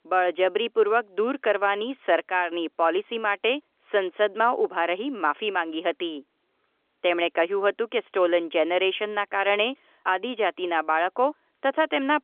બળજબરીપૂર્વક દૂર કરવાની સરકારની પોલિસી માટે સંસદમાં ઊભા રહી માફી માંગી હતી તેમણે કહ્યું હતું કે સ્ટોલન જનરેશનના કારણે આદિજાતિના બાળકો તથા તેમના